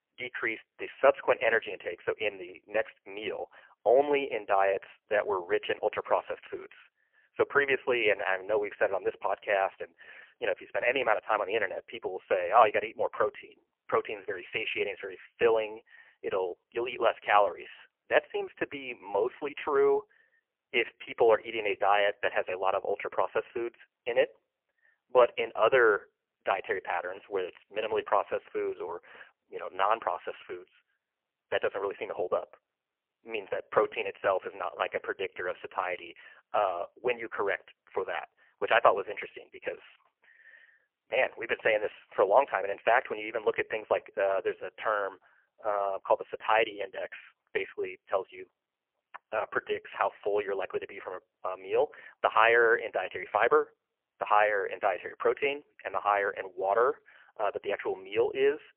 decreased the subsequent energy intake. So in the next meal, only in diets that were rich in ultra processed foods. So previously, and I know we've said it on this podcast, and you know if you spend any amount of time on the internet, people will say, "Oh, you got to eat more protein. Protein is very satiating; it's very filling. It'll you'll eat less calories." That seems to be mostly true if people are eating a diet that has a lot of ultra processed foods in it. But in other dietary patterns, whether it's minimally processed foods or you know non processed foods, that doesn't really seem to hold up. Means that protein itself is not like a predictor of satiety uh, when you correct for that, which I thought was interesting because, man, we've been saying this for a long time. And in fact, when you even look at things like uh, there's a term uh, called the satiety index, basically tells you, uh, predicts how full you're likely to be from a, a meal. The higher in dietary fiber, the higher in dietary protein, and the higher in water uh, that the actual meal is